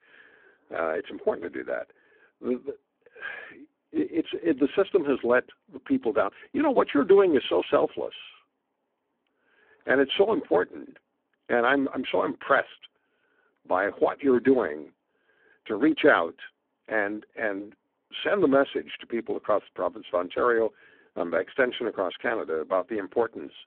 uh, it's important to do that. The, the it's it, the system has let the people down. You know what you're doing is so selfless. And it's so important, and I'm I'm so impressed by what you're doing to reach out and and send the message to people across the province of Ontario, and um, by extension across Canada, about the importance